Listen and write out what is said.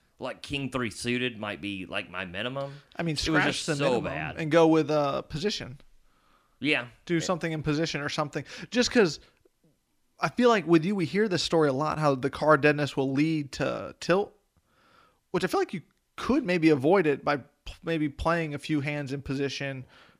like King three suited might be like my minimum. I mean, so scratch it was just so bad and go with a uh, position. Yeah, do something in position or something. Just because I feel like with you, we hear this story a lot: how the car deadness will lead to tilt. Which I feel like you could maybe avoid it by p- maybe playing a few hands in position